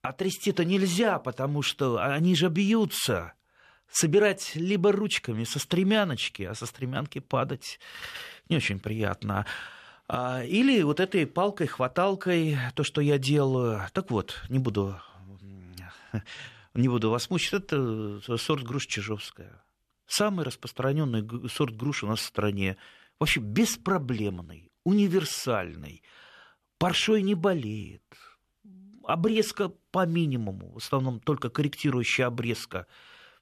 А трясти-то нельзя, потому что они же бьются. Собирать либо ручками со стремяночки, а со стремянки падать не очень приятно. Или вот этой палкой-хваталкой, то, что я делаю. Так вот, не буду, не буду вас мучить, это сорт груш Чижовская. Самый распространенный сорт груш у нас в стране. Вообще беспроблемный, универсальный. Паршой не болеет. Обрезка по минимуму. В основном только корректирующая обрезка.